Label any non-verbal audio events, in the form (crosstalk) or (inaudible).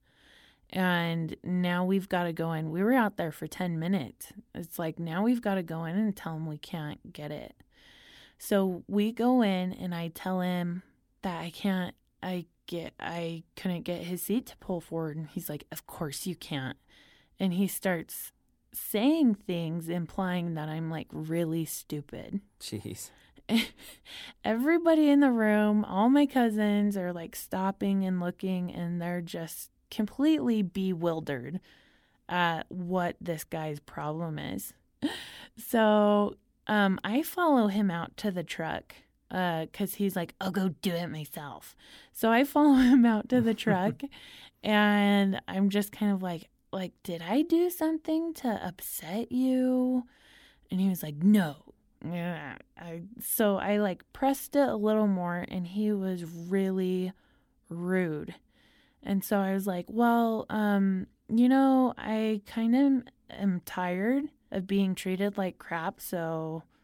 and now we've got to go in we were out there for 10 minutes it's like now we've got to go in and tell him we can't get it so we go in and i tell him that i can't i get i couldn't get his seat to pull forward and he's like of course you can't and he starts saying things implying that i'm like really stupid jeez (laughs) everybody in the room all my cousins are like stopping and looking and they're just completely bewildered at what this guy's problem is so um, i follow him out to the truck because uh, he's like i'll go do it myself so i follow him out to the (laughs) truck and i'm just kind of like like did i do something to upset you and he was like no yeah, I, so i like pressed it a little more and he was really rude and so i was like well um, you know i kind of am tired of being treated like crap so uh,